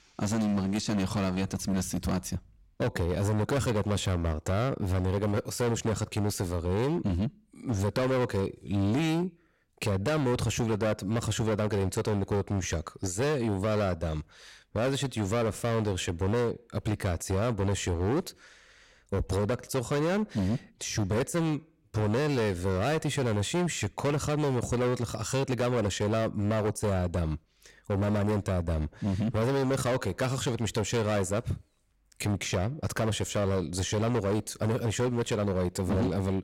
אז אני מרגיש שאני יכול להביא את עצמי לסיטואציה. אוקיי, okay, אז אני לוקח רגע את מה שאמרת, ואני רגע עושה לנו שנייה אחת כינוס איברים, mm-hmm. ואתה אומר, אוקיי, okay, לי, כאדם מאוד חשוב לדעת מה חשוב לאדם כדי למצוא את הנקודות ממשק. זה יובא לאדם. ואז יש את יובל, הפאונדר, שבונה אפליקציה, בונה שירות, או פרודקט לצורך העניין, mm-hmm. שהוא בעצם פונה ל של אנשים שכל אחד מהם יכול לענות לך אחרת לגמרי לשאלה מה רוצה האדם, או מה מעניין את האדם. Mm-hmm. ואז אם אני אומר לך, אוקיי, קח עכשיו את משתמשי רייזאפ, כמקשה, עד כמה שאפשר, לה... זו שאלה נוראית, אני, אני שואל באמת שאלה נוראית, אבל, mm-hmm. אבל